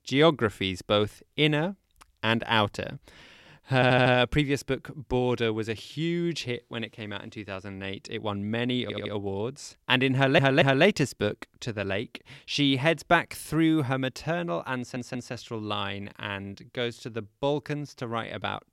geographies, both inner and outer. Her previous book, Border, was a huge hit when it came out in 2008. It won many awards. And in her latest book, To the Lake, she heads back through her maternal ancestral line and goes to the Balkans to write about